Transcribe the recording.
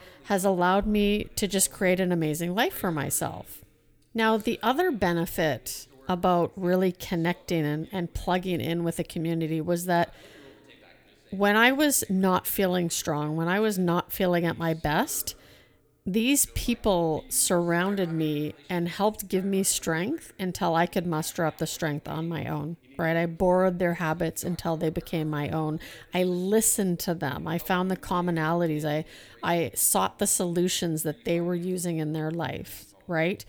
has allowed me to just create an amazing life for myself. Now, the other benefit about really connecting and, and plugging in with the community was that when I was not feeling strong, when I was not feeling at my best, these people surrounded me and helped give me strength until I could muster up the strength on my own right I borrowed their habits until they became my own I listened to them I found the commonalities I I sought the solutions that they were using in their life right